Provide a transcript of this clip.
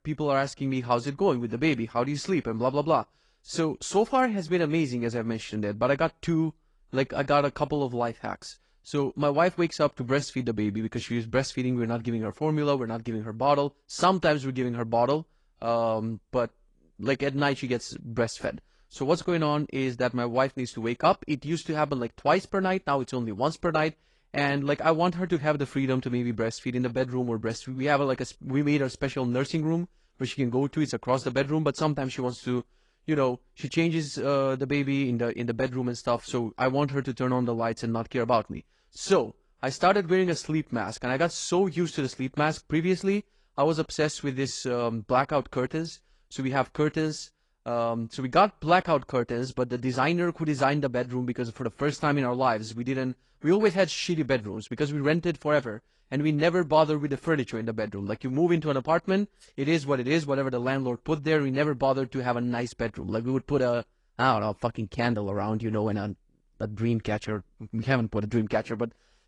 people are asking me, How's it going with the baby? How do you sleep? and blah, blah, blah. So, so far has been amazing, as I've mentioned it, but I got two, like, I got a couple of life hacks. So, my wife wakes up to breastfeed the baby because she is breastfeeding. We're not giving her formula, we're not giving her bottle. Sometimes we're giving her bottle, um, but like, at night she gets breastfed. So what's going on is that my wife needs to wake up. It used to happen like twice per night. Now it's only once per night. And like, I want her to have the freedom to maybe breastfeed in the bedroom or breastfeed. We have like a, we made a special nursing room where she can go to, it's across the bedroom. But sometimes she wants to, you know, she changes uh, the baby in the, in the bedroom and stuff. So I want her to turn on the lights and not care about me. So I started wearing a sleep mask and I got so used to the sleep mask. Previously, I was obsessed with this um, blackout curtains. So we have curtains. Um, so, we got blackout curtains, but the designer who designed the bedroom, because for the first time in our lives, we didn't, we always had shitty bedrooms because we rented forever and we never bothered with the furniture in the bedroom. Like, you move into an apartment, it is what it is, whatever the landlord put there. We never bothered to have a nice bedroom. Like, we would put a, I don't know, a fucking candle around, you know, and a, a dream catcher. We haven't put a dream catcher, but